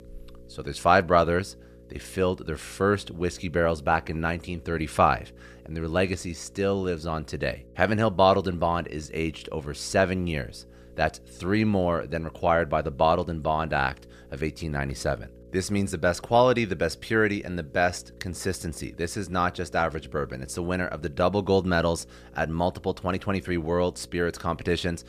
So there's five brothers. They filled their first whiskey barrels back in 1935, and their legacy still lives on today. Heaven Hill Bottled and Bond is aged over seven years. That's three more than required by the Bottled and Bond Act of 1897. This means the best quality, the best purity, and the best consistency. This is not just average bourbon. It's the winner of the double gold medals at multiple 2023 World Spirits competitions,